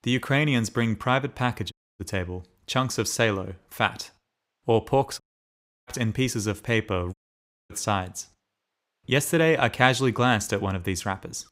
The Ukrainians bring private packages the table, chunks of salo, fat, or pork sausage, wrapped in pieces of paper written both sides. Yesterday, I casually glanced at one of these wrappers.